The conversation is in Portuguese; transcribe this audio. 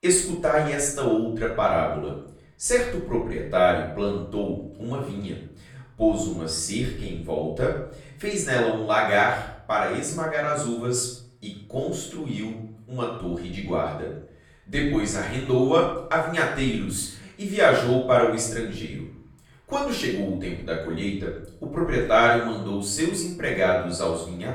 Escutai esta outra parábola. Certo proprietário plantou uma vinha, pôs uma cerca em volta, fez nela um lagar para esmagar as uvas e construiu uma torre de guarda. Depois arrendou-a a vinhateiros e viajou para o estrangeiro. Quando chegou o tempo da colheita, o proprietário mandou seus empregados aos